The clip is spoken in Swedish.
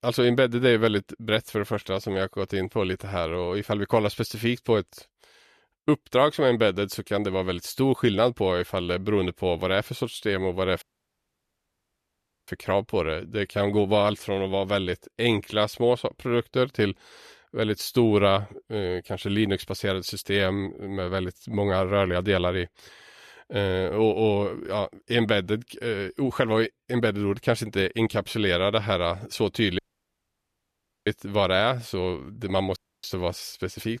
alltså embedded är väldigt brett för det första som jag har gått in på lite här och ifall vi kollar specifikt på ett uppdrag som är embedded så kan det vara väldigt stor skillnad på ifall det är beroende på vad det är för sorts system och vad det är för krav på det. Det kan vara allt från att vara väldigt enkla små produkter till väldigt stora, eh, kanske Linux-baserade system med väldigt många rörliga delar i. Eh, och, och, ja, embedded, eh, och själva embedded-ordet kanske inte enkapsulerar det här så tydligt vad det är, så det man måste vara